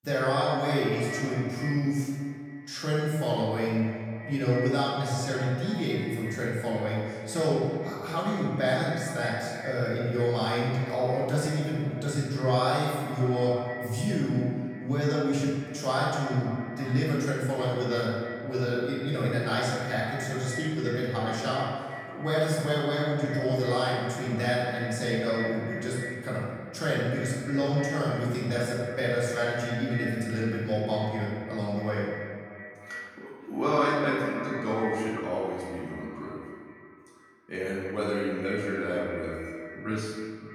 there are ways to improve. Trend following, you know, without necessarily deviating from trend following. So, uh, how do you balance that uh, in your mind, or, or does it even does it drive your view whether we should try to deliver trend following with a with a you know in a nicer package, so to speak, with a bit higher sharp? Where does where where would you draw the line between that and saying no, we just kind of trend because long term we think that's a better strategy, even if it's a little bit more bumpier along the way. Well, I, I think the goal should always be to improve. And whether you measure that with risk